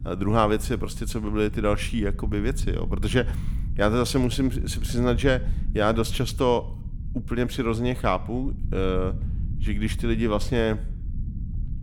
ale druhá věc je prostě, co by byly ty další jakoby věci, jo. protože já teda zase musím si přiznat, že já dost často úplně přirozeně chápu, že když ty lidi vlastně